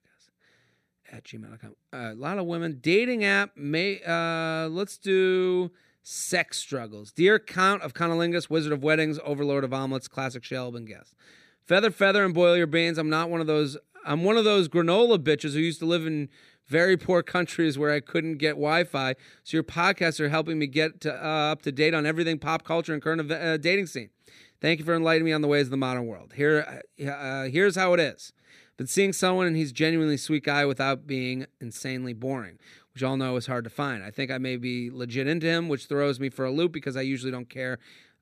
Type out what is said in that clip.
at gmail.com a lot of women dating app may uh, let's do Sex struggles. Dear Count of Conolingus, Wizard of Weddings, Overlord of Omelets, Classic and guest. Feather, feather and boil your beans. I'm not one of those. I'm one of those granola bitches who used to live in very poor countries where I couldn't get Wi-Fi. So your podcasts are helping me get to, uh, up to date on everything pop culture and current uh, dating scene. Thank you for enlightening me on the ways of the modern world. Here, uh, here's how it is but seeing someone and he's genuinely sweet guy without being insanely boring which all know is hard to find i think i may be legit into him which throws me for a loop because i usually don't care